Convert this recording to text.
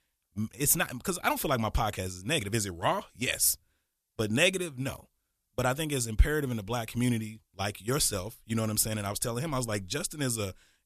it's not because i don't feel like my podcast is negative is it raw yes but negative no but i think it's imperative in the black community like yourself you know what i'm saying and i was telling him i was like justin is a